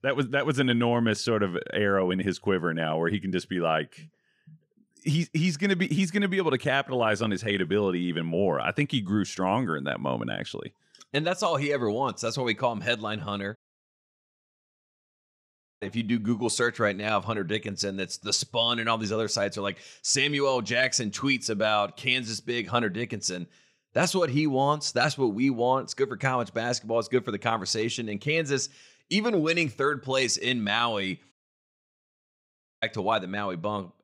that was, that was an enormous sort of arrow in his quiver now where he can just be like, he's, he's going to be able to capitalize on his hateability even more. I think he grew stronger in that moment, actually. And that's all he ever wants. That's why we call him Headline Hunter. got—if you do Google search right now of Hunter Dickinson—that's the spun, and all these other sites are like Samuel Jackson tweets about Kansas Big Hunter Dickinson. That's what he wants. That's what we want. It's good for college basketball. It's good for the conversation. in Kansas, even winning third place in Maui. back to why the Maui Bunk